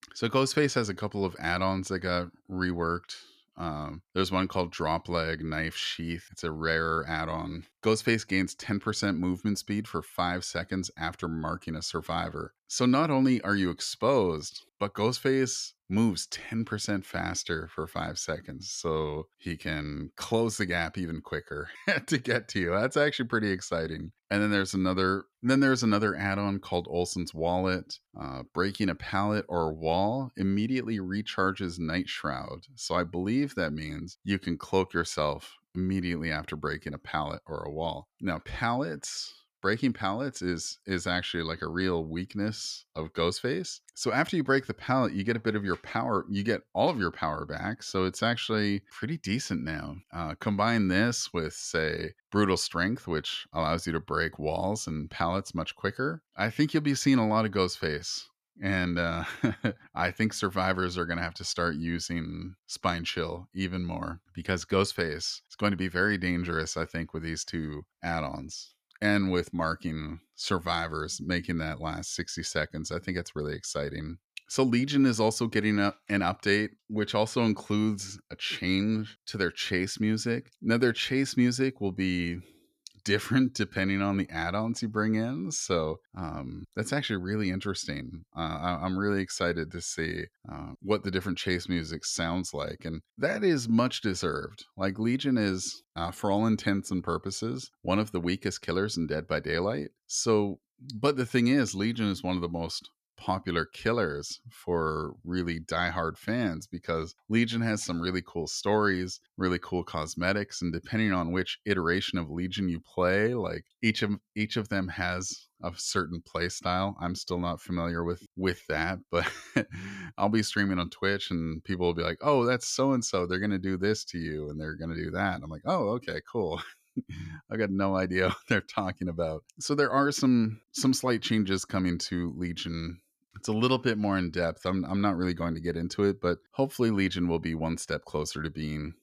So, Ghostface has a couple of add ons that got reworked. Um, there's one called Drop Leg Knife Sheath, it's a rarer add on. Ghostface gains 10% movement speed for 5 seconds after marking a survivor. So not only are you exposed, but Ghostface moves 10% faster for 5 seconds. So he can close the gap even quicker to get to you. That's actually pretty exciting. And then there's another- then there's another add-on called Olsen's wallet. Uh, breaking a pallet or wall immediately recharges Night Shroud. So I believe that means you can cloak yourself. Immediately after breaking a pallet or a wall. Now, pallets breaking pallets is is actually like a real weakness of Ghostface. So after you break the pallet, you get a bit of your power. You get all of your power back. So it's actually pretty decent now. Uh, combine this with, say, brutal strength, which allows you to break walls and pallets much quicker. I think you'll be seeing a lot of Ghostface. And uh, I think survivors are going to have to start using Spine Chill even more because Ghostface is going to be very dangerous, I think, with these two add ons and with marking survivors making that last 60 seconds. I think it's really exciting. So, Legion is also getting up an update, which also includes a change to their chase music. Now, their chase music will be. Different depending on the add ons you bring in. So um, that's actually really interesting. Uh, I- I'm really excited to see uh, what the different chase music sounds like. And that is much deserved. Like Legion is, uh, for all intents and purposes, one of the weakest killers in Dead by Daylight. So, but the thing is, Legion is one of the most. Popular killers for really diehard fans because Legion has some really cool stories, really cool cosmetics, and depending on which iteration of Legion you play, like each of each of them has a certain play style. I'm still not familiar with with that, but I'll be streaming on Twitch, and people will be like, "Oh, that's so and so. They're gonna do this to you, and they're gonna do that." And I'm like, "Oh, okay, cool. I got no idea what they're talking about." So there are some some slight changes coming to Legion. It's a little bit more in depth. I'm, I'm not really going to get into it, but hopefully, Legion will be one step closer to being